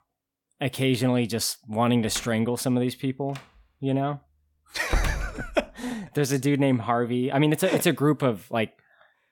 occasionally just wanting to strangle some of these people, you know. there's a dude named harvey i mean it's a, it's a group of like